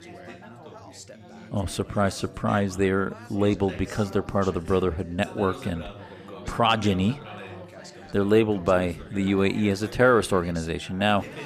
Oh, surprise! Surprise! They're labeled because they're part of the Brotherhood network and progeny. They're labeled by the UAE as a terrorist organization. Now,